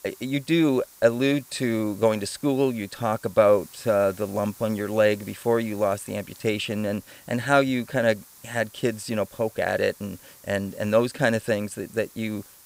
you do allude to going to school. You talk about uh, the lump on your leg before you lost the amputation and, and how you kind of had kids, you know, poke at it and, and, and those kind of things that, that you